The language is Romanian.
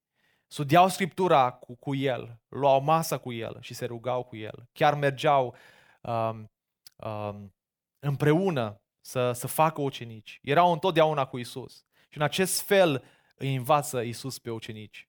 studiau scriptura cu, cu el luau masă cu el și se rugau cu el, chiar mergeau um, um, împreună să, să facă ucenici, erau întotdeauna cu Iisus și în acest fel îi învață Iisus pe ucenici